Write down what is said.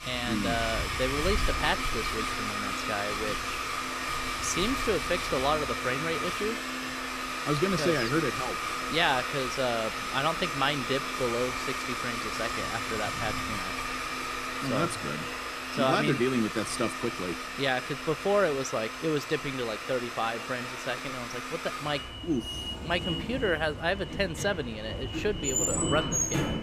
and mm. uh, they released a patch this week for No Man's Sky, which Seems to have fixed a lot of the frame rate issues. I was gonna because, say I heard it helped. Yeah, because uh, I don't think mine dipped below sixty frames a second after that patch came out. So oh, that's good. So I'm glad I mean, they're dealing with that stuff quickly. Yeah, because before it was like it was dipping to like thirty five frames a second and I was like, what the my Oof. my computer has I have a ten seventy in it. It should be able to run this game.